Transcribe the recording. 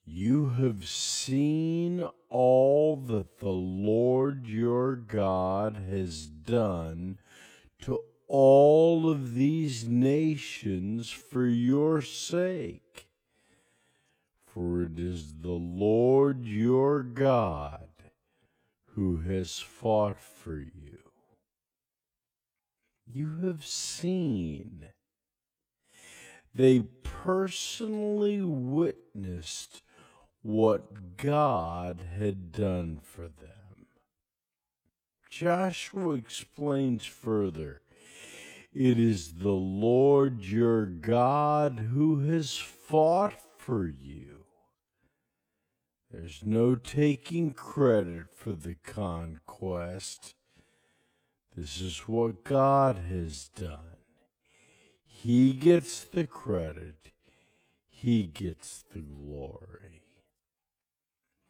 You have seen all that the Lord your God has done to all of these nations for your sake. For it is the Lord your God who has fought for you. You have seen. They personally witnessed what God had done for them. Joshua explains further. It is the Lord your God who has fought for you. There's no taking credit for the conquest. This is what God has done. He gets the credit. He gets the glory.